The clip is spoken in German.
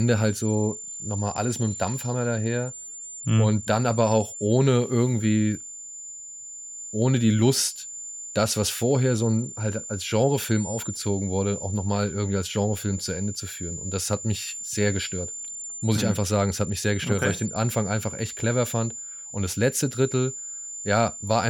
halt so nochmal alles mit dem Dampfhammer daher hm. und dann aber auch ohne irgendwie ohne die Lust das, was vorher so ein halt als Genrefilm aufgezogen wurde, auch nochmal irgendwie als Genrefilm zu Ende zu führen. Und das hat mich sehr gestört. Muss hm. ich einfach sagen, es hat mich sehr gestört, okay. weil ich den Anfang einfach echt clever fand. Und das letzte Drittel, ja, war